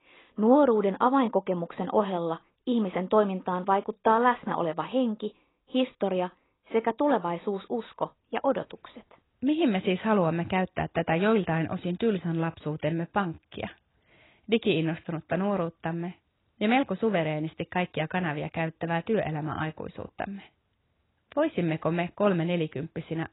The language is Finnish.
Nuoruuden avainkokemuksen ohella ihmisen toimintaan vaikuttaa läsnä oleva henki, historia sekä tulevaisuususko ja odotukset. Mihin me siis haluamme käyttää tätä joiltain osin tylsän lapsuutemme pankkia? Digiinnostunutta nuoruuttamme ja melko suvereenisti kaikkia kanavia käyttävää työelämäaikuisuuttamme. Voisimmeko me kolme nelikymppisinä